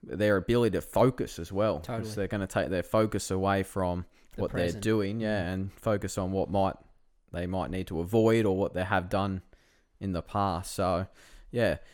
their ability to focus as well. Because totally. so they're going to take their focus away from the what present. they're doing, yeah, yeah, and focus on what might they might need to avoid or what they have done in the past. So, yeah,